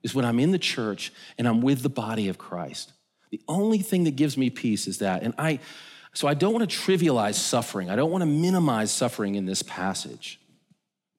is when i'm in the church and i'm with the body of christ the only thing that gives me peace is that and i so i don't want to trivialize suffering i don't want to minimize suffering in this passage